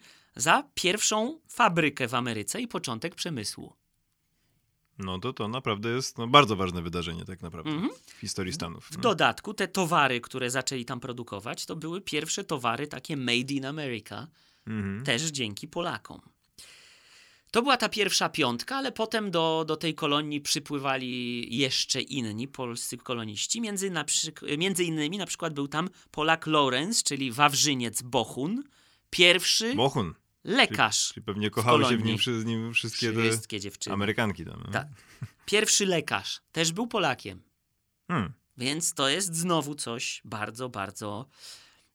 za pierwszą fabrykę w Ameryce i początek przemysłu. No to to naprawdę jest no, bardzo ważne wydarzenie tak naprawdę mm-hmm. w historii Stanów. No. W dodatku te towary, które zaczęli tam produkować, to były pierwsze towary takie made in America, mm-hmm. też dzięki Polakom. To była ta pierwsza piątka, ale potem do, do tej kolonii przypływali jeszcze inni polscy koloniści. Między, na przyk- między innymi na przykład był tam Polak Lawrence czyli Wawrzyniec Bohun, pierwszy... Bochun. Lekarz. Czyli, czyli pewnie kochały się w nim z nim wszystkie wszystkie dziewczyny? Amerykanki tam. No? Tak. Pierwszy lekarz też był Polakiem. Hmm. Więc to jest znowu coś bardzo, bardzo e,